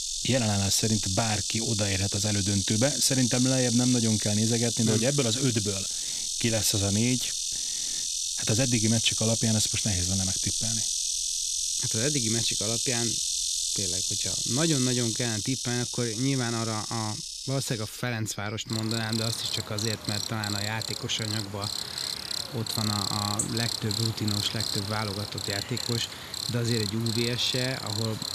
jelenállás szerint bárki odaérhet az elődöntőbe. Szerintem lejjebb nem nagyon kell nézegetni, hmm. de hogy ebből az ötből ki lesz az a négy, Hát az eddigi meccsik alapján ezt most nehéz lenne megtippelni. Hát az eddigi meccsik alapján tényleg, hogyha nagyon-nagyon kellene tippelni, akkor nyilván arra a valószínűleg a Ferencvárost mondanám, de azt is csak azért, mert talán a játékos anyagban ott van a, a, legtöbb rutinos, legtöbb válogatott játékos, de azért egy uvs -e, ahol